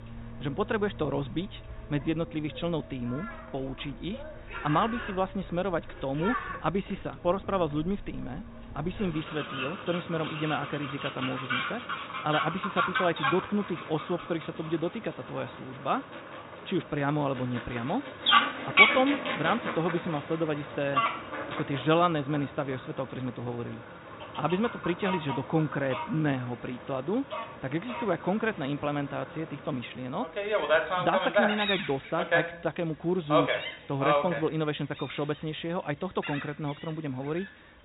Že potrebuješ to rozbiť medzi jednotlivých členov týmu, poučiť ich a mal by si vlastne smerovať k tomu, aby si sa porozprával s ľuďmi v týme, aby si im vysvetlil, ktorým smerom ideme, aké rizika tam môžu vznikať, ale aby si sa pýtal aj tých dotknutých osôb, ktorých sa to bude dotýkať, tá tvoja služba, či už priamo alebo nepriamo. A potom v rámci toho by si mal sledovať isté, ako tie želané zmeny stavie o sveta, o ktorých sme tu hovorili. A aby sme to priťahli že do konkrétneho príkladu, tak existujú aj konkrétne implementácie týchto myšlienok. Dá sa k ním inak aj dostať, aj k takému kurzu toho Responsible Innovation ako všeobecnejšieho, aj tohto konkrétneho, o ktorom budem hovoriť,